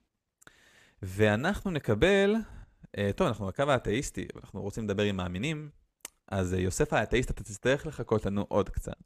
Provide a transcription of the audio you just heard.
ואנחנו נקבל, uh, טוב, אנחנו בקו האתאיסטי, אנחנו רוצים לדבר עם מאמינים, אז uh, יוסף האתאיסט, אתה תצטרך לחכות לנו עוד